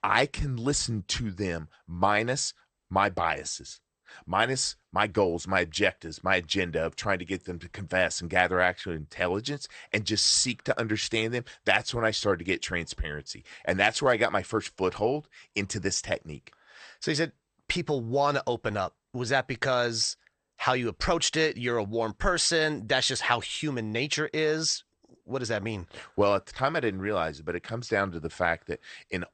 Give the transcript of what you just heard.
I can listen to them minus my biases minus my goals my objectives my agenda of trying to get them to confess and gather actual intelligence and just seek to understand them that's when i started to get transparency and that's where i got my first foothold into this technique so he said people want to open up was that because how you approached it you're a warm person that's just how human nature is what does that mean well at the time i didn't realize it but it comes down to the fact that in